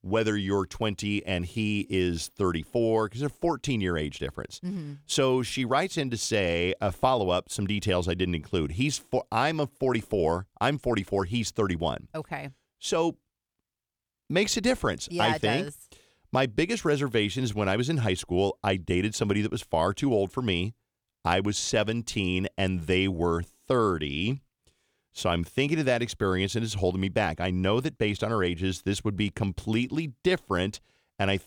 whether you're 20 and he is 34 because it's a 14 year age difference mm-hmm. so she writes in to say a follow up some details i didn't include he's for, i'm a 44 i'm 44 he's 31 okay so Makes a difference, yeah, I think. Does. My biggest reservation is when I was in high school, I dated somebody that was far too old for me. I was 17 and they were 30. So I'm thinking of that experience and it's holding me back. I know that based on our ages, this would be completely different. And I